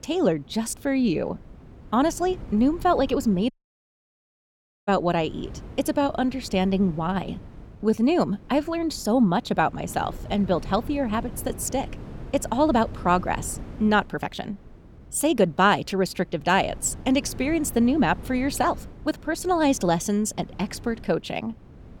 tailored just for you. Honestly, Noom felt like it was made about what I eat, it's about understanding why. With Noom, I've learned so much about myself and built healthier habits that stick. It's all about progress, not perfection. Say goodbye to restrictive diets and experience the Noom app for yourself with personalized lessons and expert coaching.